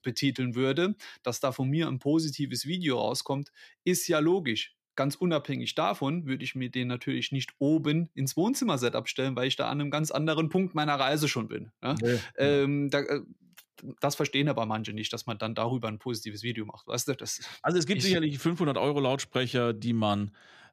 betiteln würde, dass da von mir ein positives Video rauskommt, ist ja logisch. Ganz unabhängig davon würde ich mir den natürlich nicht oben ins Wohnzimmer-Setup stellen, weil ich da an einem ganz anderen Punkt meiner Reise schon bin. Ja? Ja, ja. Ähm, da, das verstehen aber manche nicht, dass man dann darüber ein positives Video macht. Weißt du, das also es gibt sicherlich 500 Euro Lautsprecher, die man